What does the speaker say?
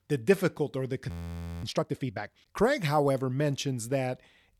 the difficult or the constructive feedback. Craig, however, mentions that